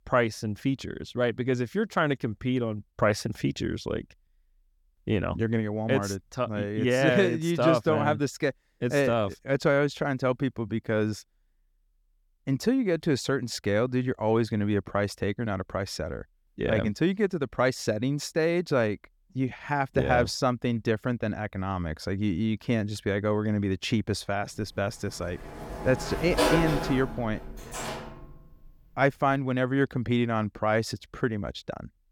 price and features, right? Because if you're trying to compete on price and features, like, you know, you're going to get Walmart tough. Yeah. You just don't man. have the scale. It's hey, tough. That's why I always try and tell people because. Until you get to a certain scale, dude, you're always going to be a price taker, not a price setter. Yeah. Like, until you get to the price setting stage, like, you have to yeah. have something different than economics. Like, you, you can't just be like, oh, we're going to be the cheapest, fastest, bestest. Like, that's just, and, and to your point, I find whenever you're competing on price, it's pretty much done.